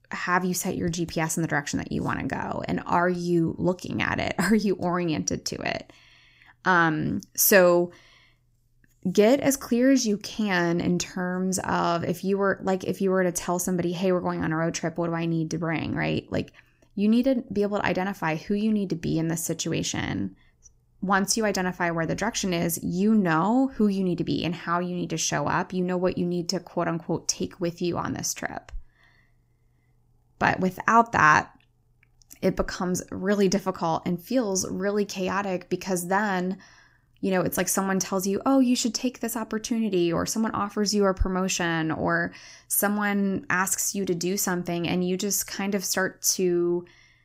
have you set your gps in the direction that you want to go and are you looking at it are you oriented to it um so Get as clear as you can in terms of if you were like, if you were to tell somebody, Hey, we're going on a road trip, what do I need to bring? Right? Like, you need to be able to identify who you need to be in this situation. Once you identify where the direction is, you know who you need to be and how you need to show up. You know what you need to quote unquote take with you on this trip. But without that, it becomes really difficult and feels really chaotic because then. You know, it's like someone tells you, oh, you should take this opportunity, or someone offers you a promotion, or someone asks you to do something. And you just kind of start to